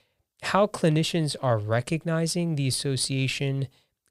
how clinicians are recognizing the association